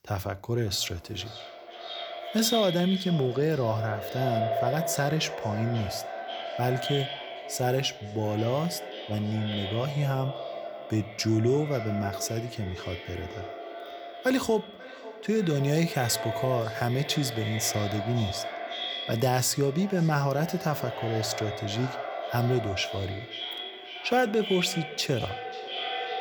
تفکر استراتژیک. مثل آدمی که موقع راه رفتن فقط سرش پایین نیست بلکه سرش بالاست و نیم نگاهی هم به جلو و به مقصدی که میخواد بره داره ولی خب توی دنیای کسب و کار همه چیز به این سادگی نیست و دستیابی به مهارت تفکر استراتژیک امر دشواریه شاید بپرسید چرا